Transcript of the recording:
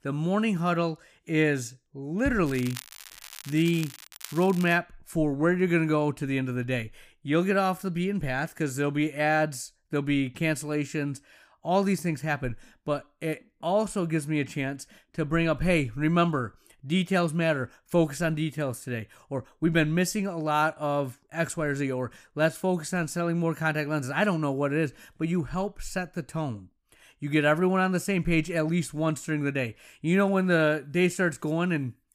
the morning huddle is literally the roadmap for where you're going to go to the end of the day. You'll get off the beaten path because there'll be ads, there'll be cancellations, all these things happen. But it also gives me a chance to bring up hey, remember, details matter, focus on details today. Or we've been missing a lot of X, Y, or Z, or let's focus on selling more contact lenses. I don't know what it is, but you help set the tone. You get everyone on the same page at least once during the day. You know, when the day starts going and